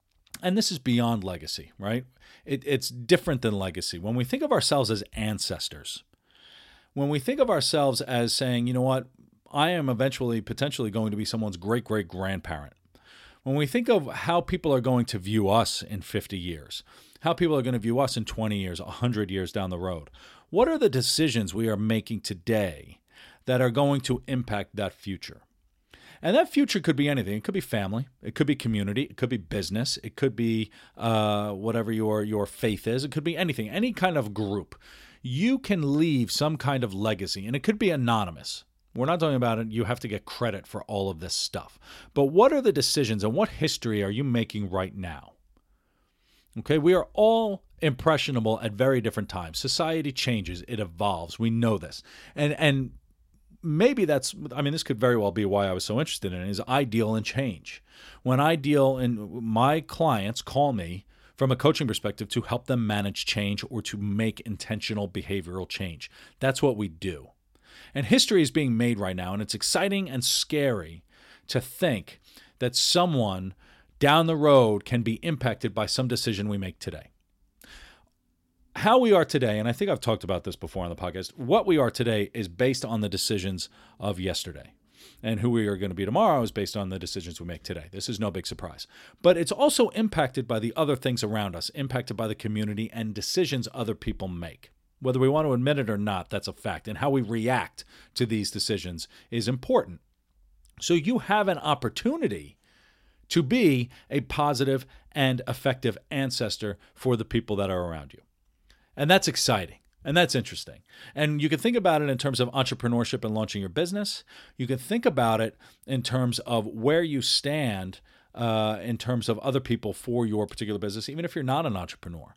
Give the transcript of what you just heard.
and this is beyond legacy, right? It, it's different than legacy. When we think of ourselves as ancestors, when we think of ourselves as saying, you know what, I am eventually potentially going to be someone's great great grandparent. When we think of how people are going to view us in 50 years, how people are going to view us in 20 years, 100 years down the road, what are the decisions we are making today that are going to impact that future? And that future could be anything. It could be family. It could be community. It could be business. It could be uh, whatever your your faith is. It could be anything. Any kind of group, you can leave some kind of legacy, and it could be anonymous. We're not talking about it. You have to get credit for all of this stuff. But what are the decisions and what history are you making right now? Okay, we are all impressionable at very different times. Society changes. It evolves. We know this, and and. Maybe that's I mean, this could very well be why I was so interested in it is I deal and change. When I deal in my clients call me from a coaching perspective to help them manage change or to make intentional behavioral change. That's what we do. And history is being made right now, and it's exciting and scary to think that someone down the road can be impacted by some decision we make today. How we are today, and I think I've talked about this before on the podcast, what we are today is based on the decisions of yesterday. And who we are going to be tomorrow is based on the decisions we make today. This is no big surprise. But it's also impacted by the other things around us, impacted by the community and decisions other people make. Whether we want to admit it or not, that's a fact. And how we react to these decisions is important. So you have an opportunity to be a positive and effective ancestor for the people that are around you. And that's exciting, and that's interesting. And you can think about it in terms of entrepreneurship and launching your business. You can think about it in terms of where you stand uh, in terms of other people for your particular business, even if you're not an entrepreneur.